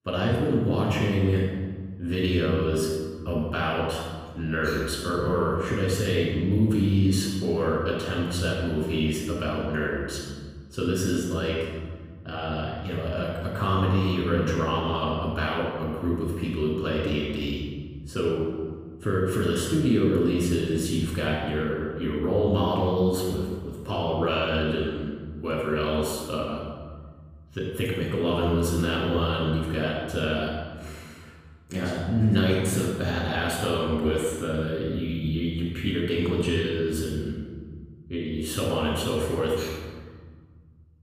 but I've been watching videos about nerds or or should I say movies or attempts at movies about nerds so this is like uh you know a, a comedy or a drama about a group of people who play D&D so for, for the studio releases you've got your your role models with with Paul Rudd and whoever else uh th- think Mick was in that one you've got uh, uh, it's, it's Knights of Bad Astem with uh, you, you, you Peter Dinklage's and you, so on and so forth